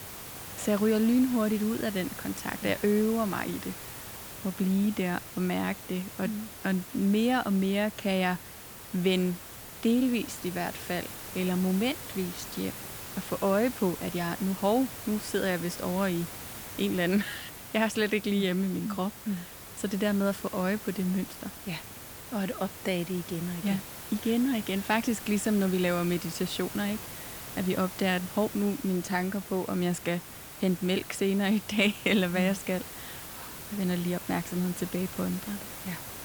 Så jeg ryger lynhurtigt ud af den kontakt, jeg øver mig i det at blive der og mærke det. Og, mm. og mere og mere kan jeg vende delvist i hvert fald, eller momentvist hjem, og få øje på, at jeg nu hov nu sidder jeg vist over i en eller anden. Jeg har slet ikke lige hjemme i min krop. Mm. Så det der med at få øje på det mønster. Ja. Og at opdage det igen og igen. Ja. Igen og igen. Faktisk ligesom når vi laver meditationer, ikke at vi opdager en hård nu, mine tanker på, om jeg skal hente mælk senere i dag, eller mm. hvad jeg skal. Jeg vender lige opmærksomheden tilbage på åndedrættet. Ja,